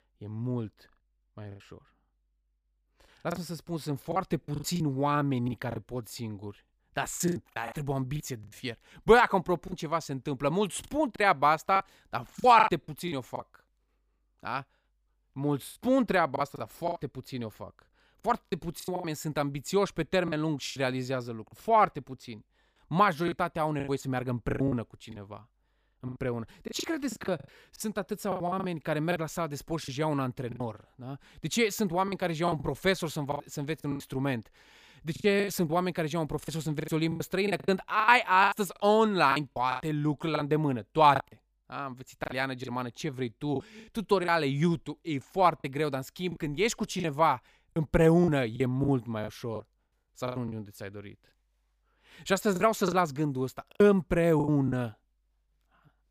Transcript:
E mult mai ușor lasă-mă să spun, sunt foarte puțini oamenii care pot singuri. Dar sunt, dar trebuie o ambiție de fier. Băi, dacă îmi propun ceva, se întâmplă. Mulți spun treaba asta, dar foarte puțini o fac. Da? Mulți spun treaba asta, dar foarte puțini o fac. Foarte puțini oameni sunt ambițioși pe termen lung și realizează lucruri. Foarte puțini. Majoritatea au nevoie să meargă împreună cu cineva. Împreună. De ce credeți că sunt atâția oameni Care merg la sala de sport și își iau un antrenor da? De ce sunt oameni care își iau un profesor Să, înva- să înveți un instrument De ce sunt oameni care își iau un profesor Să înveți o limbă străină Când ai astăzi online toate lucrurile la îndemână Toate da? Înveți italiană, germană, ce vrei tu Tutoriale, YouTube, e foarte greu Dar în schimb când ești cu cineva Împreună e mult mai ușor Să ajungi unde ți-ai dorit Și astăzi vreau să-ți las gândul ăsta Împreună